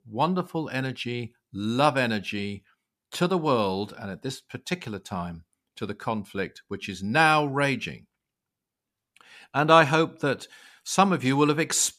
wonderful energy, love energy, to the world, and at this particular time, to the conflict which is now raging. And I hope that some of you will have